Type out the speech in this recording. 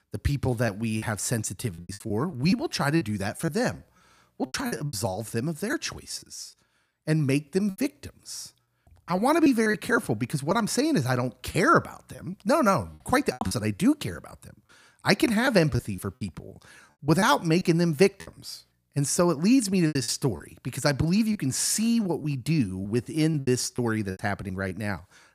the people that we have sensitivities for, we will try to do that for them. We'll try to absolve them of their choices and make them victims. I want to be very careful because what I'm saying is, I don't care about them. No, no, quite the opposite. I do care about them. I can have empathy for people without making them victims. And so it leads me to this story because I believe you can see what we do within this story that's happening right now.